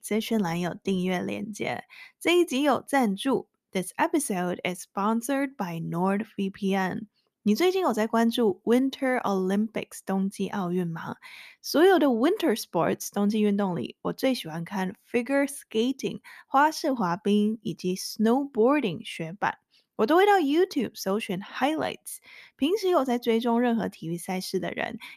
February 16th. This episode is sponsored by NordVPN. This episode is sponsored by NordVPN. Sports. Skating, 花式滑冰,我都会到 YouTube 搜寻 Highlights。平时有在追踪任何体育赛事的人